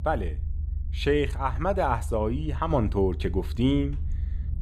بله. شیخ احمد احزایی همانطور که گفتیم